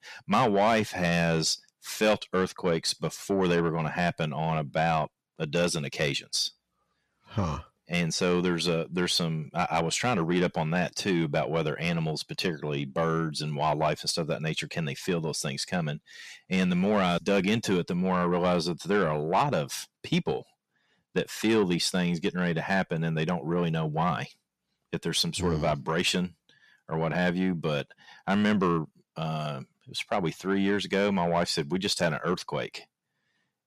my wife has felt earthquakes before they were going to happen on about a dozen occasions. Huh and so there's a, there's some, I, I was trying to read up on that too, about whether animals, particularly birds and wildlife and stuff of that nature, can they feel those things coming? And the more I dug into it, the more I realized that there are a lot of people that feel these things getting ready to happen. And they don't really know why, if there's some sort mm-hmm. of vibration or what have you. But I remember, uh, it was probably three years ago. My wife said, we just had an earthquake